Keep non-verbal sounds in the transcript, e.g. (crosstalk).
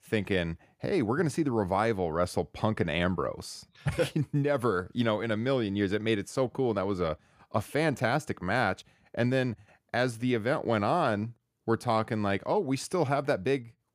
thinking, hey, we're gonna see the revival wrestle punk and ambrose. (laughs) Never, you know, in a million years. It made it so cool, and that was a, a fantastic match. And then as the event went on, we're talking like, oh, we still have that big